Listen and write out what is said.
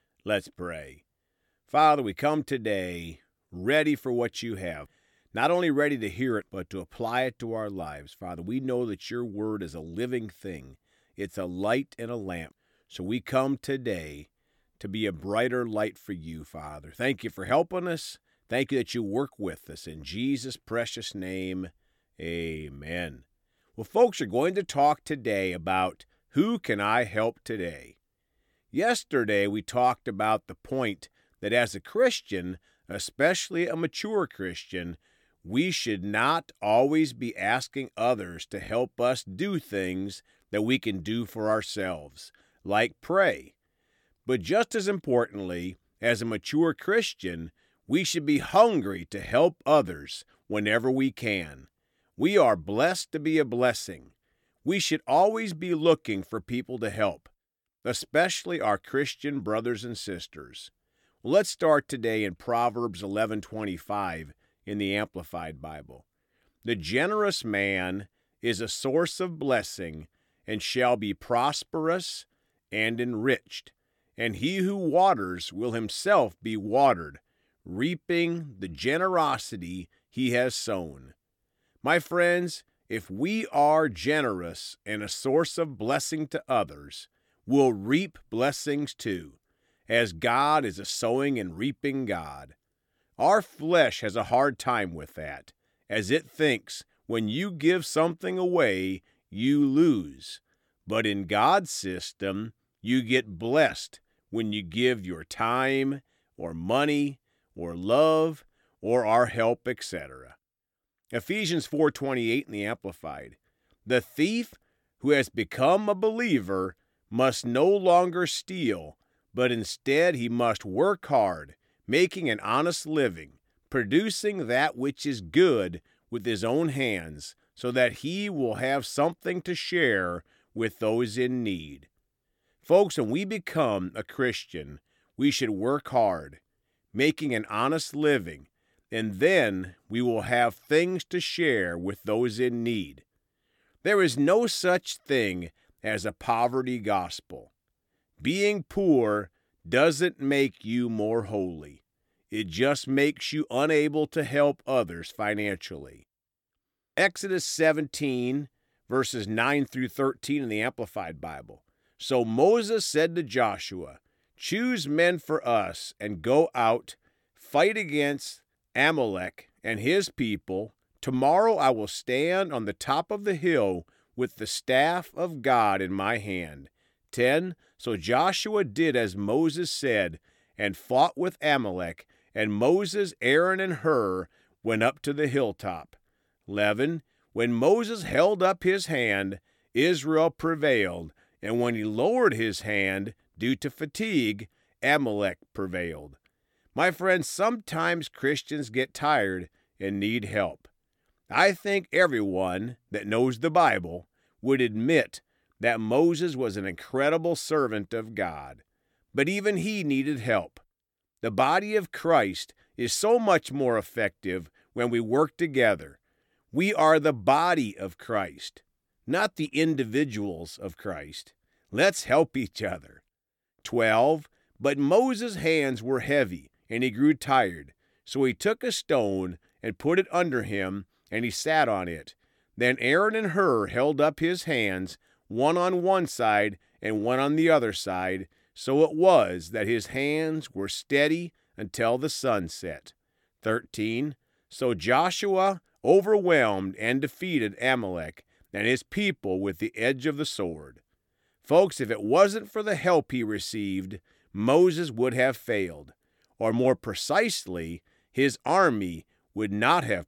Let's pray. Father, we come today ready for what you have. Not only ready to hear it, but to apply it to our lives. Father, we know that your word is a living thing, it's a light and a lamp. So we come today to be a brighter light for you, Father. Thank you for helping us. Thank you that you work with us. In Jesus' precious name, amen. Well folks we're going to talk today about who can i help today yesterday we talked about the point that as a christian especially a mature christian we should not always be asking others to help us do things that we can do for ourselves like pray but just as importantly as a mature christian we should be hungry to help others whenever we can we are blessed to be a blessing we should always be looking for people to help especially our christian brothers and sisters let's start today in proverbs 11:25 in the amplified bible the generous man is a source of blessing and shall be prosperous and enriched and he who waters will himself be watered reaping the generosity he has sown my friends, if we are generous and a source of blessing to others, we'll reap blessings too, as God is a sowing and reaping God. Our flesh has a hard time with that, as it thinks when you give something away, you lose. But in God's system, you get blessed when you give your time, or money, or love, or our help, etc. Ephesians 4 28 in the Amplified. The thief who has become a believer must no longer steal, but instead he must work hard, making an honest living, producing that which is good with his own hands, so that he will have something to share with those in need. Folks, when we become a Christian, we should work hard, making an honest living. And then we will have things to share with those in need. There is no such thing as a poverty gospel. Being poor doesn't make you more holy, it just makes you unable to help others financially. Exodus 17, verses 9 through 13 in the Amplified Bible. So Moses said to Joshua, Choose men for us and go out, fight against. Amalek and his people, tomorrow I will stand on the top of the hill with the staff of God in my hand. 10. So Joshua did as Moses said and fought with Amalek, and Moses, Aaron, and Hur went up to the hilltop. 11. When Moses held up his hand, Israel prevailed, and when he lowered his hand due to fatigue, Amalek prevailed. My friends, sometimes Christians get tired and need help. I think everyone that knows the Bible would admit that Moses was an incredible servant of God, but even he needed help. The body of Christ is so much more effective when we work together. We are the body of Christ, not the individuals of Christ. Let's help each other. 12. But Moses' hands were heavy. And he grew tired. So he took a stone and put it under him, and he sat on it. Then Aaron and Hur held up his hands, one on one side and one on the other side, so it was that his hands were steady until the sun set. 13. So Joshua overwhelmed and defeated Amalek and his people with the edge of the sword. Folks, if it wasn't for the help he received, Moses would have failed or more precisely his army would not have